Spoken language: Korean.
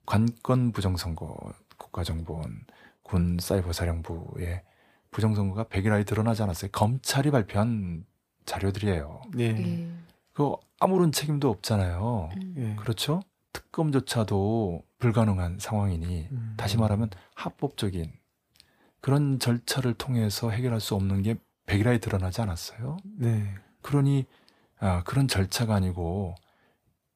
관건 부정선거, 국가정보원, 군 사이버사령부의 부정선거가 100일 아예 드러나지 않았어요. 검찰이 발표한 자료들이에요. 네. 음. 그 아무런 책임도 없잖아요 네. 그렇죠 특검조차도 불가능한 상황이니 음. 다시 말하면 합법적인 그런 절차를 통해서 해결할 수 없는 게 백일하에 드러나지 않았어요 네. 그러니 아, 그런 절차가 아니고